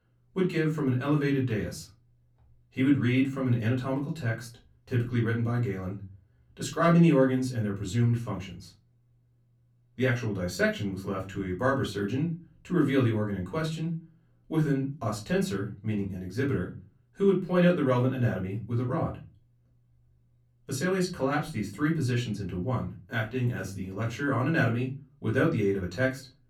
would give from an elevated dais. He would read from an anatomical text, typically written by Galen, describing the organs and their presumed functions. The actual dissection was left to a barber surgeon to reveal the organ in question, with an ostensor, meaning an exhibitor, who would point out the relevant anatomy with a rod. Vesalius collapsed these three positions into one, acting as the lecturer on anatomy without the aid of a text,